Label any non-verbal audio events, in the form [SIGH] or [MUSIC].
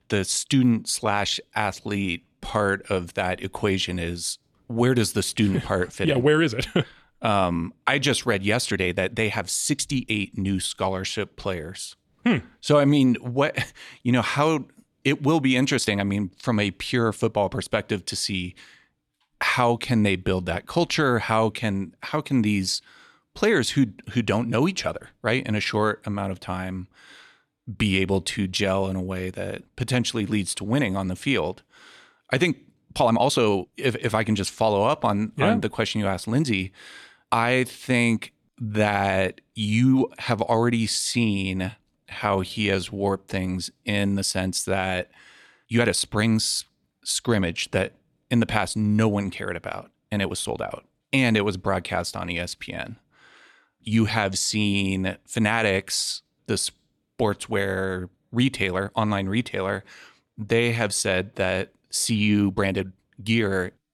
the student slash athlete part of that equation is where does the student part fit [LAUGHS] yeah, in? Yeah, where is it? [LAUGHS] um, I just read yesterday that they have sixty-eight new scholarship players. Hmm. So I mean, what you know, how it will be interesting, I mean, from a pure football perspective to see how can they build that culture how can how can these players who who don't know each other right in a short amount of time be able to gel in a way that potentially leads to winning on the field i think paul i'm also if, if i can just follow up on, yeah. on the question you asked lindsay i think that you have already seen how he has warped things in the sense that you had a spring scrimmage that in the past no one cared about and it was sold out and it was broadcast on ESPN you have seen fanatics the sportswear retailer online retailer they have said that cu branded gear